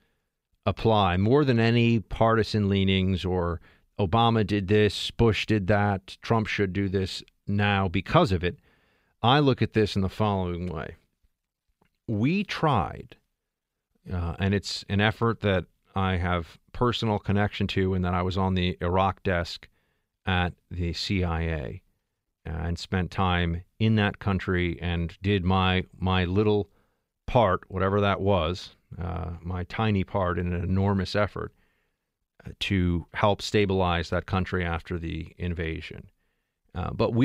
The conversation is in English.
apply more than any partisan leanings or Obama did this, Bush did that, Trump should do this now because of it. I look at this in the following way We tried, uh, and it's an effort that I have personal connection to, and that I was on the Iraq desk at the CIA and spent time in that country and did my my little. Part, whatever that was, uh, my tiny part in an enormous effort to help stabilize that country after the invasion. Uh, but